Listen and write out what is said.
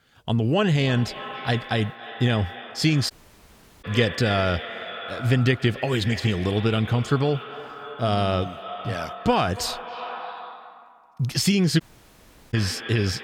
on the one hand, I I, you know. Seeing Superman get uh, vindictive always makes me a little bit uncomfortable. Uh, mm, yeah, but seeing Superman his his